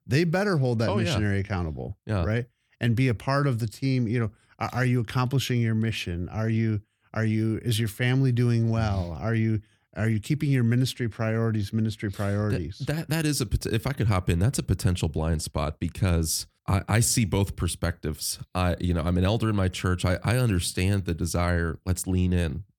they better hold that oh, missionary yeah. accountable, yeah. right, and be a part of the team. You know, are, are you accomplishing your mission? Are you are you? Is your family doing well? Are you? Are you keeping your ministry priorities? Ministry priorities. That that, that is a. If I could hop in, that's a potential blind spot because I, I see both perspectives. I, you know, I'm an elder in my church. I, I understand the desire. Let's lean in.